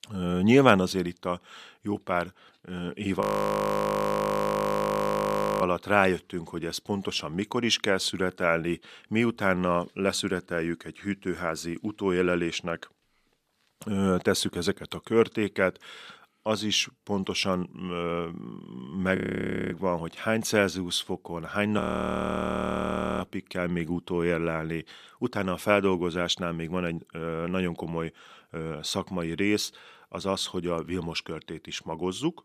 Nyilván azért itt a jó pár év alatt rájöttünk, hogy ez pontosan mikor is kell szüretelni, miután leszüreteljük egy hűtőházi utójelelésnek, tesszük ezeket a körtéket, az is pontosan megvan, hogy hány Celsius fokon, hány napig kell még utoljellelni. Utána a feldolgozásnál még van egy nagyon komoly szakmai rész, az az, hogy a körtét is magozzuk,